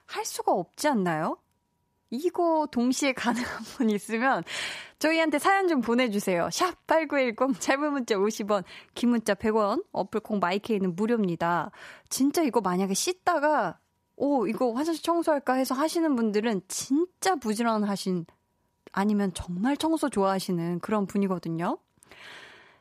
할 수가 없지 않나요? 이거 동시에 가능한 분 있으면 저희한테 사연 좀 보내주세요. 샵8910, 짧은 문자 50원, 긴문자 100원, 어플콩 마이케이는 무료입니다. 진짜 이거 만약에 씻다가, 오, 이거 화장실 청소할까 해서 하시는 분들은 진짜 부지런하신 아니면 정말 청소 좋아하시는 그런 분이거든요.